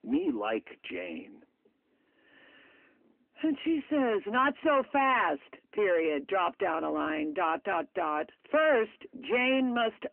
me like Jane and she says not so fast period drop down a line dot dot dot first jane must